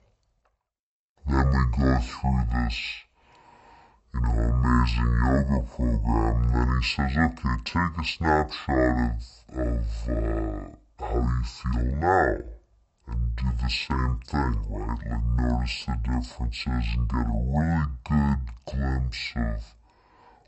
then we go through this you know amazing yoga program and then he says okay take a snapshot of, of uh, how you feel now and do the same thing right like notice the differences and get a really good glimpse of